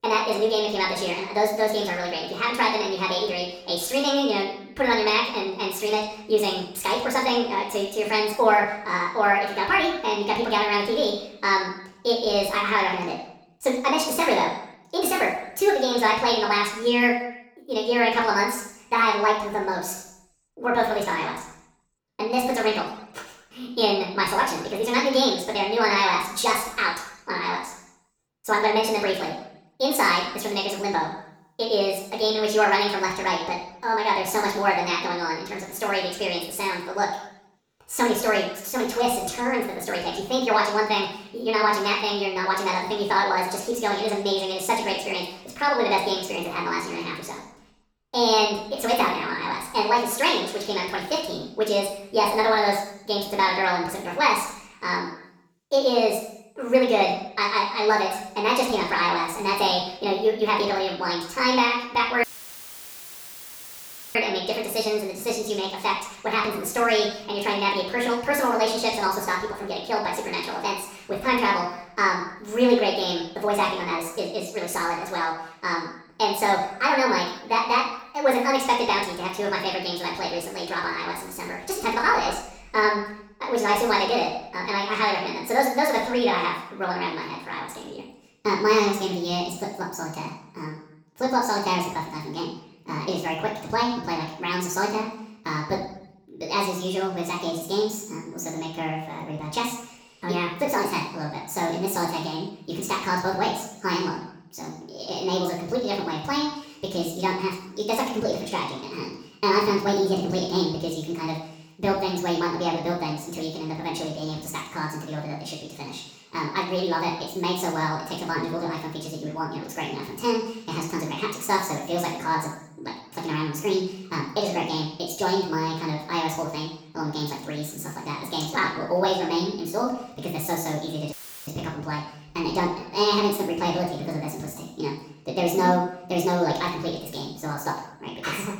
and that is a new game that came out this year, and those those games are really great. And if you haven't tried them, and you have a either a, a streaming, you know, you put it on your Mac and and stream it using Skype or something uh, to, to your friends, or uh, or if you've got a party and you've got people gathering around the TV, um, it is I, I highly recommend it. So I mentioned December though. In December, two of the games that I played in the last year, you know, year and a couple of months. That I have liked the most were both released on iOS. And this puts a wrinkle in my selection because these are not new games, but they are new on iOS, just out on iOS. So I'm going to mention them briefly. Inside is from the makers of Limbo, it is a game in which you are running from left to right, but oh my God, there is so much more than that going on in terms of the story, the experience, the sound, the look. So many story, so many twists and turns that the story takes. You think you're watching one thing, you're not watching that thing, you're not watching that other thing you thought it was. It just keeps going. It is amazing. It is such a great experience. It's probably the best game experience I've had in the last year and a half or so. And it, so it's out now on iOS. And Life is Strange, which came out in 2015, which is, yes, another one of those games that's about a girl in the Pacific Northwest. Um, it is. Really good. I, I I love it. And that just came out for iOS. And that's a you know you you have the ability to wind time back backward and make different decisions, and the decisions you make affect what happens in the story. And you're trying to navigate personal personal relationships, and also stop people from getting killed by supernatural events with time travel. Um, really great game. The voice acting on that is is is really solid as well. Um, and so, I don't know, Mike, that that it was an unexpected bounty to have two of my favorite games that I played recently drop on iOS in December, just in time for the holidays, um, which is, I assume, why they did it. Um, and I, I highly recommend them. So, those are, the, those are the three that I have rolling around in my head for iOS Game of the Year. Uh, my iOS Game of the Year is Flip Flop Solitaire. Um, Flip Flop Solitaire is the perfect iPhone game, uh, it is very quick to play. You play like rounds of Solitaire. Uh, but, but as is usual with Zach Gage's games, um, also the maker of uh, really bad chess, oh he yeah, flips it on its head a little bit. So in this solitaire game, you can stack cards both ways, high and low. So it enables a completely different way of playing because you don't have. You, there's like a completely different strategy at hand, and, and I found it's way easier to complete a game because you can kind of build things where you might not be able to build things until you can end up eventually being able to stack the cards into the order that they should be to finish um, I really love it it's made so well it takes advantage of all the iPhone features that you would want you know it looks great on the iPhone 10 it has tons of great haptic stuff so it feels like the cards are like flicking around on the screen um, it is a great game it's joined my kind of iOS Hall of Fame along with games like threes and stuff like that. as games that wow. like will always remain installed because they're so so easy to just pick up and play and they don't they have instant replayability because of their simplicity, you know. There is no there is no like I've completed this game so I'll stop, right? Because